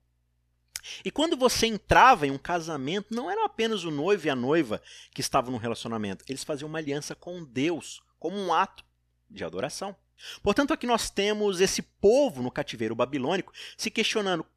E quando você entrava em um casamento, não era apenas o noivo e a noiva que estavam no relacionamento, eles faziam uma aliança com Deus, como um ato de adoração. Portanto, aqui nós temos esse povo no cativeiro babilônico se questionando